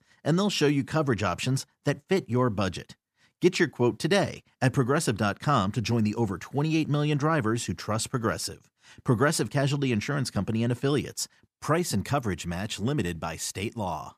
and they'll show you coverage options that fit your budget. Get your quote today at progressive.com to join the over 28 million drivers who trust Progressive. Progressive Casualty Insurance Company and Affiliates. Price and coverage match limited by state law.